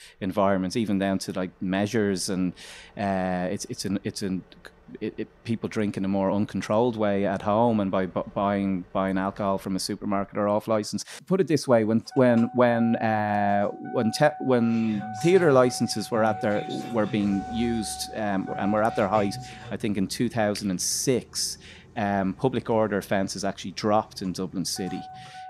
environment. Even down to like measures and uh, it's it's an, it's an, it, it, people drink in a more uncontrolled way at home and by, by buying buying alcohol call from a supermarket or off licence put it this way when when when uh when te- when theatre licences were at their were being used um, and were at their height i think in 2006 um public order offences actually dropped in dublin city